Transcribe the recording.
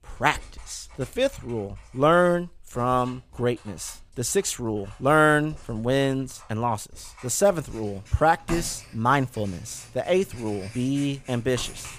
practice. The fifth rule, learn from greatness. The sixth rule, learn from wins and losses. The seventh rule, practice mindfulness. The eighth rule, be ambitious.